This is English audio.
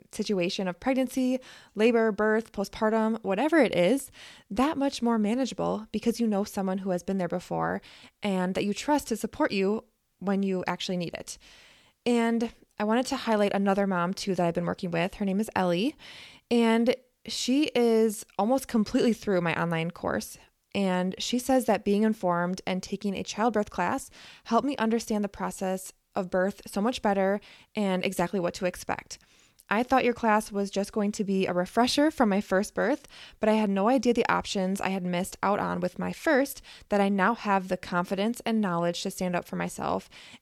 situation of pregnancy, labor, birth, postpartum, whatever it is, that much more manageable because you know someone who has been there before and that you trust to support you when you actually need it. And I wanted to highlight another mom too that I've been working with. Her name is Ellie and she is almost completely through my online course, and she says that being informed and taking a childbirth class helped me understand the process of birth so much better and exactly what to expect. I thought your class was just going to be a refresher from my first birth, but I had no idea the options I had missed out on with my first that I now have the confidence and knowledge to stand up for myself